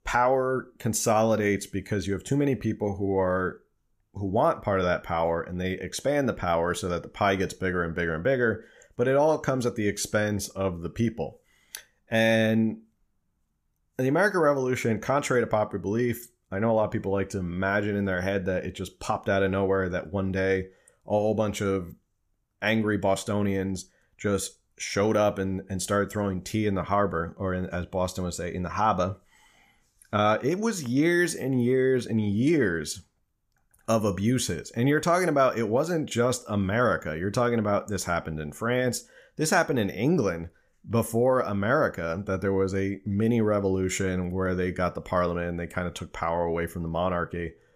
power consolidates because you have too many people who are who want part of that power and they expand the power so that the pie gets bigger and bigger and bigger but it all comes at the expense of the people and the american revolution contrary to popular belief I know a lot of people like to imagine in their head that it just popped out of nowhere that one day a whole bunch of angry Bostonians just showed up and, and started throwing tea in the harbor, or in, as Boston would say, in the Haba. Uh, it was years and years and years of abuses. And you're talking about it wasn't just America, you're talking about this happened in France, this happened in England before America that there was a mini revolution where they got the Parliament and they kind of took power away from the monarchy